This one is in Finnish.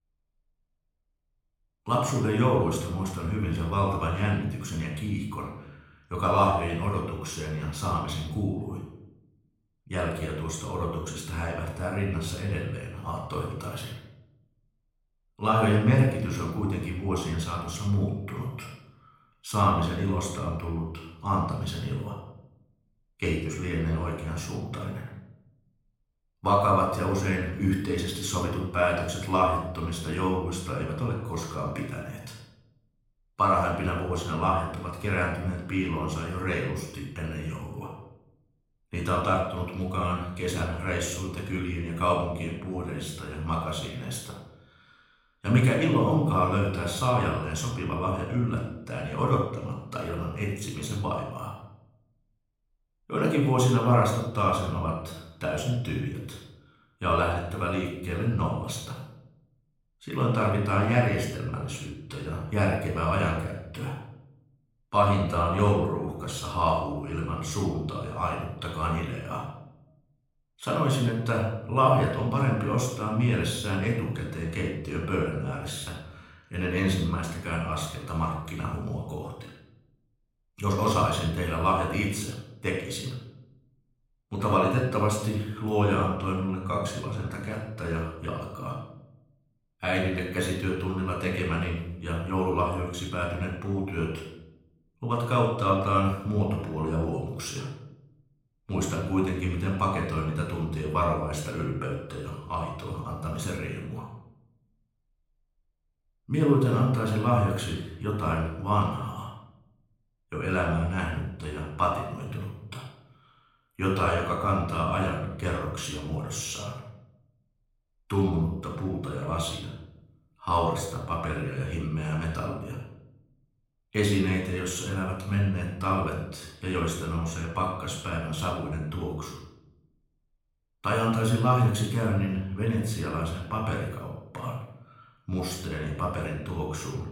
Lapsuuden jouluista muistan hyvin sen valtavan jännityksen ja kiihkon, joka lahjojen odotukseen ja saamisen kuului. Jälkiä tuosta odotuksesta häivähtää rinnassa edelleen aattoiltaisin. Lahjojen merkitys on kuitenkin vuosien saatossa muuttunut. Saamisen ilosta on tullut antamisen iloa. Kehitys lienee oikean suuntainen. Vakavat ja usein yhteisesti sovitut päätökset lahjattomista jouluista eivät ole koskaan pitäneet. Parhaimpina vuosina lahjat ovat kerääntyneet piiloonsa jo reilusti ennen joulua. Niitä on tarttunut mukaan kesän reissuilta kylien ja kaupunkien puodeista ja makasiineista. Ja mikä ilo onkaan löytää saajalleen sopiva lahja yllättäen ja odottamatta ilman etsimisen vaivaa. Joinakin vuosina varastot taasen ovat täysin tyhjät ja on lähdettävä liikkeelle nollasta. Silloin tarvitaan järjestelmällisyyttä ja järkevää ajankäyttöä. Pahinta on jouluruuhkassa haahuilu ilman suuntaa ja ainuttakaan ideaa. Sanoisin, että lahjat on parempi ostaa mielessään etukäteen keittiön pöydän ääressä ennen ensimmäistäkään askelta markkinahumua kohti. Jos osaisin tehdä lahjat itse, tekisin. Mutta valitettavasti luoja antoi minulle kaksi vasenta kättä ja jalkaa. Äidille käsityötunnilla tekemäni ja joululahjoiksi päätyneet puutyöt ovat kauttaaltaan muotopuolia luomuksia. Muistan kuitenkin, miten paketoin niitä tuntien varovaista ylpeyttä ja aitoa antamisen riemua. Mieluiten antaisin lahjaksi jotain vanhaa, jo elämää nähnyttä ja patinoitunut jotain, joka kantaa ajan kerroksia muodossaan. Tummunutta puuta ja lasia, haurasta paperia ja himmeää metallia. Esineitä, jossa elävät menneet talvet ja joista nousee pakkaspäivän savuinen tuoksu. Tai antaisi lahjaksi käynnin venetsialaisen paperikauppaan, musteen ja paperin tuoksuun,